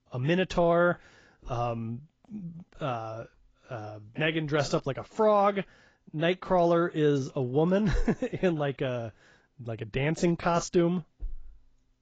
a Minotaur, um, uh, uh, Megan dressed up like a frog, Nightcrawler is a woman in like a like a dancing costume,